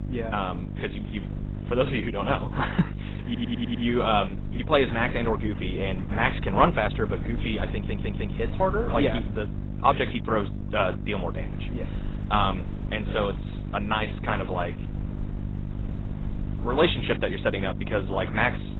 yeah um because you you for those of you who don't know you um you play as max and or goofy and max can run faster but goofy i think hits harder like yeah. he, the objects he throws uh deal more damage yeah um and so it's a nice kind of like Relationship that you're setting up because, like Max,